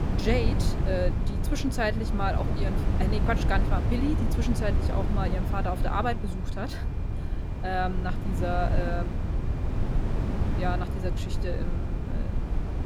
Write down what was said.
Jade, äh, die zwischenzeitlich mal auch ihren äh, nee, Quatsch, gar nicht mal Billy, die zwischenzeitlich auch mal ihren Vater auf der Arbeit besucht hat, ähm, nach, dieser, ähm, ja, nach dieser Geschichte im, äh,